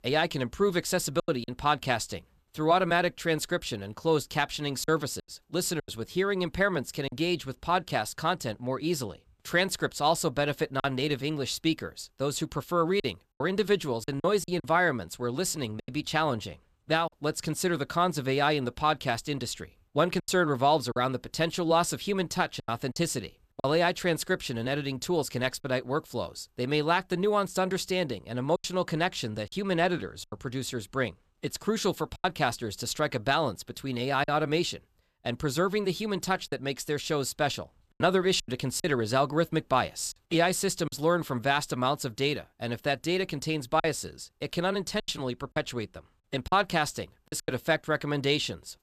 AI can improve accessibility in podcasting. Through automatic transcription and closed captioning services, listeners with hearing impairments can engage with podcast content more easily. Transcripts also benefit non native English speakers, those who prefer reading, or individuals in noisy environments where listening may be challenging. Now, let's consider the cons of AI in the podcast industry. One concern revolves around the potential loss of human touch and authenticity. While AI transcription and editing tools can expedite workflows, they may lack the nuanced understanding and emotional connection that human editors or producers bring. It's crucial for podcasters to strike a balance between AI automation and preserving the human touch that makes their shows special. Another issue to consider is algorithmic bias. AI systems learn from vast amounts of data, and if that data contains biases, it can unintentionally perpetuate them. In podcasting, this could affect recommendations,